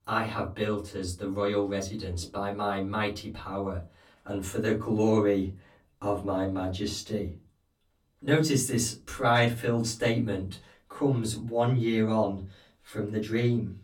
I have built as the royal residence by my mighty power and for the glory of my majesty? Notice this pride filled statement comes one year on from the dream.